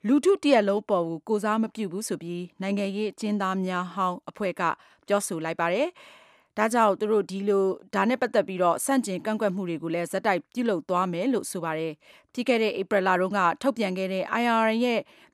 လူထုတရက်လုံးပေါ်ဘူးကိုစားမပြုပ်ဘူးဆိုပြီးနိုင်ငံရေးကျင်းသားများဟောင်းအဖွဲ့ကပြောဆိုလိုက်ပါတယ်ဒါကြောင့်တို့တို့ဒီလိုဒါနဲ့ပတ်သက်ပြီးတော့စန့်ကျင်ကန့်ကွက်မှုတွေကိုလည်းဇက်တိုက်ပြုလုပ်သွားမယ်လို့ဆိုပါရേဖြည့်ခဲ့တဲ့ April လုံးကထုတ်ပြန်ခဲ့တဲ့ IRN ရဲ့